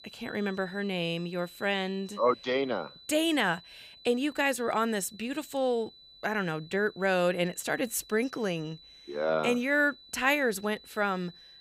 I can't remember her name, your friend. Oh, Dana. Dana. And you guys were on this beautiful, I don't know, dirt road and it started sprinkling. Yeah. And your tires went from